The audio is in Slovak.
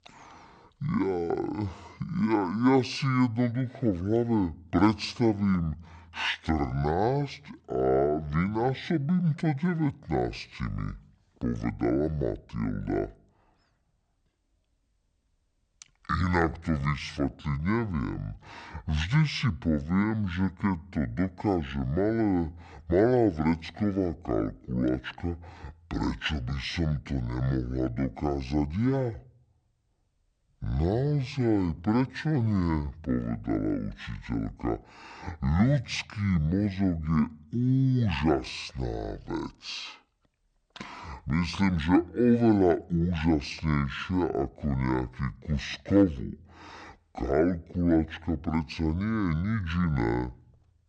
Ja, ja, ja si jednoducho v hlave predstavím 14 a vynásobím to 19, mi, povedala Matilda. Inak to vysvetliť neviem. Vždy si poviem, že keď to dokáže malé, malá vrecková kalkulačka, prečo by som to nemohla dokázať ja? Naozaj, prečo nie? povedala učiteľka. Ľudský mozog je úžasná vec. Myslím, že oveľa úžasnejšia ako nejaký kus kovu. Kalkulačka predsa nie je nič iné,